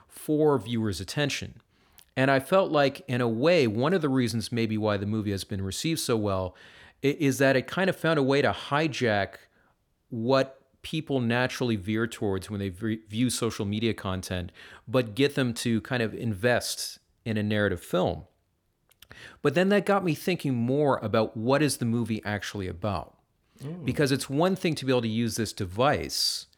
for viewers attention. And I felt like in a way one of the reasons maybe why the movie has been received so well is that it kind of found a way to hijack what people naturally veer towards when they view social media content but get them to kind of invest in a narrative film. But then that got me thinking more about what is the movie actually about? Because it's one thing to be able to use this device,